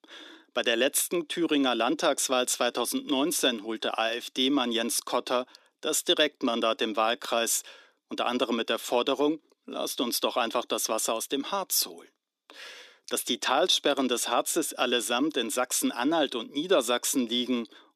Bei der letzten Thüringer Landtagswahl 2019 holte AfD-Mann Jens Kotter das Direktmandat im Wahlkreis, unter anderem mit der Forderung, lasst uns doch einfach das Wasser aus dem Harz holen. Dass die Talsperren des Harzes allesamt in Sachsen-Anhalt und Niedersachsen liegen